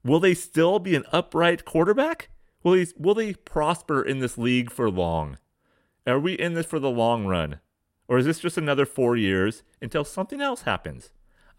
will they still be an upright quarterback will he will they prosper in this league for long are we in this for the long run or is this just another 4 years until something else happens